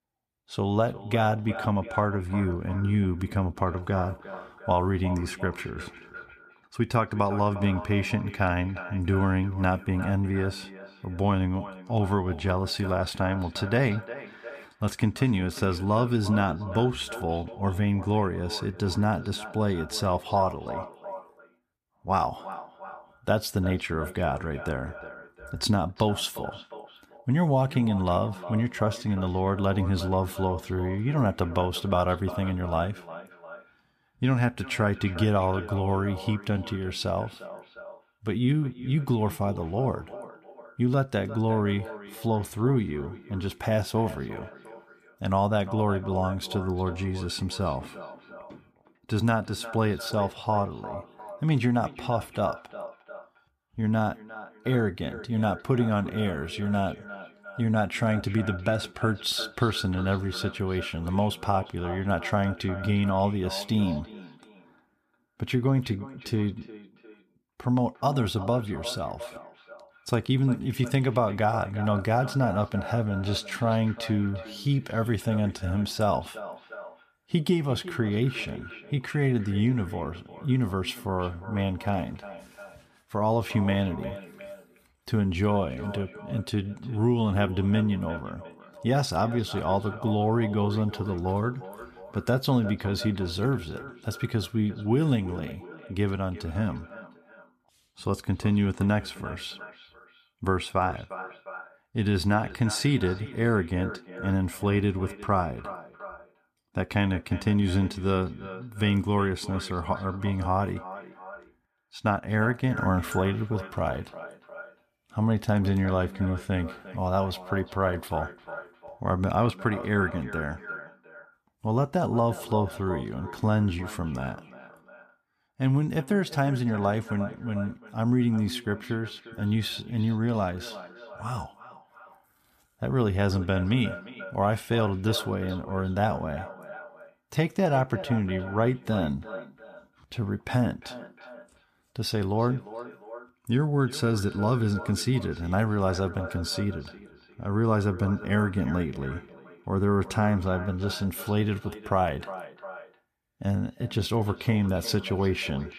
So let God become a part of you and you become a part of God while reading these scriptures. So, we talked about love being patient and kind, enduring, not being envious or boiling over with jealousy last time. Well, today, let's continue. It says, love is not boastful or vainglorious, it does not display itself haughtily. Wow, that's the nature of God right there. It's not boastful. When you're walking in love, when you're trusting in the Lord, letting His love flow through you, you don't have to boast about everything in your life. You don't have to try to get all the glory heaped unto yourself, but you, you glorify the Lord. You let that glory flow through you and just pass over you. And all that glory belongs to the Lord Jesus Himself. It does not display itself haughtily. That means you're not puffed up. You're not arrogant. You're not putting on airs. You're not, you're not trying to be the best per- person in every situation, the most popular. You're not trying to gain all the esteem but you're going to, to promote others above yourself it's like even if you think about god you know god's not up in heaven just trying to heap everything unto himself he gave us creation he created the universe universe for mankind for all of humanity to enjoy and to and to rule and have dominion over yes obviously all the glory goes unto the lord. But that's only because he deserves it. That's because we willingly give it unto him. So let's continue with the next verse. Verse 5. It is not conceited, arrogant, and inflated with pride. That kind of continues into the vaingloriousness or, or being haughty. It's not arrogant or inflated with pride. How many times in your life can you think, oh, that was pretty prideful? Or I was pretty arrogant there well let that love flow through you and cleanse you from that and when, if there's times in your life when, when i'm reading these scriptures and you, and you realize wow that really hasn't been me or i failed this way and, or in that way take that opportunity right then to repent to say lord your word says that love isn't conceited and i realize i've been conceited i realize i've been arrogant lately or there were times I've been just inflated with pride and it just overcame that situation